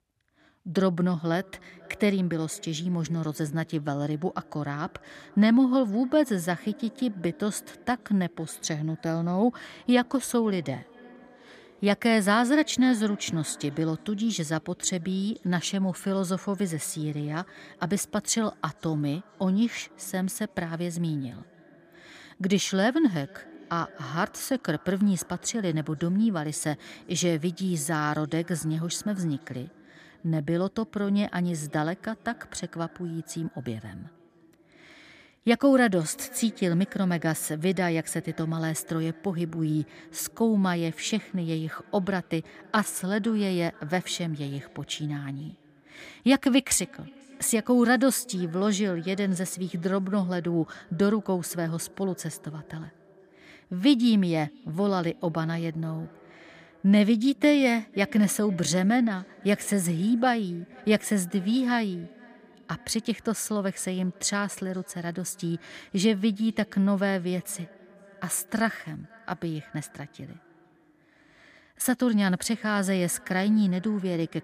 Drobnohled, kterým bylo stěží možno rozeznat i velrybu a koráb, nemohl vůbec zachytit bytost tak nepostřehnutelnou, jako jsou lidé. Jaké zázračné zručnosti bylo tudíž zapotřebí našemu filozofovi ze Sýria, aby spatřil atomy, o nichž jsem se právě zmínil. Když Levenheck a Hartsecker první spatřili nebo domnívali se, že vidí zárodek, z něhož jsme vznikli, nebylo to pro ně ani zdaleka tak překvapujícím objevem. Jakou radost cítil mikromegas Vida, jak se tyto malé stroje pohybují, zkoumá je všechny jejich obraty a sleduje je ve všem jejich počínání. Jak vykřikl, s jakou radostí vložil jeden ze svých drobnohledů do rukou svého spolucestovatele? Vidím je, volali oba najednou. Nevidíte je, jak nesou břemena, jak se zhýbají, jak se zdvíhají. A při těchto slovech se jim třásly ruce radostí, že vidí tak nové věci a strachem, aby jich nestratili. Saturnian přecháze z krajní nedůvěry ke